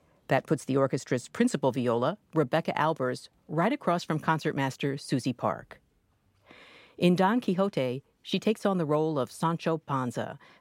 That puts the orchestra's principal viola, Rebecca Albers, right across from concertmaster Susie Park. In Don Quixote, she takes on the role of Sancho Panza